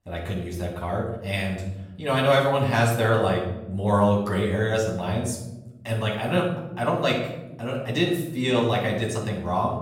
that i couldn't use that card and you know i know everyone has their like moral gray areas and lines and like i don't i don't like i don't i didn't feel like i did something wrong